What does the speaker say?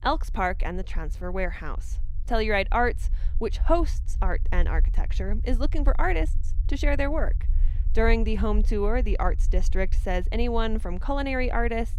Elks Park, and the Transfer Warehouse. Telluride Arts, which hosts art and architecture, is looking for artists to share their work. During the home tour, the Arts District says anyone from culinary